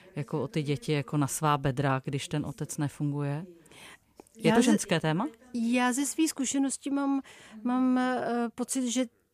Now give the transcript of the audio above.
jako o ty děti jako na svá bedra, když ten otec nefunguje. Já, Je to ženské téma? Já ze svých zkušeností mám mám uh, pocit, že